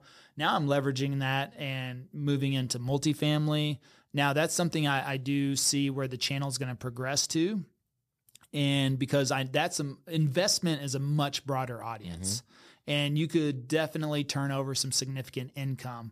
now I'm leveraging that and moving into multifamily. Now that's something I, I do see where the channel is going to progress to, and because I that's an investment is a much broader audience, mm-hmm. and you could definitely turn over some significant income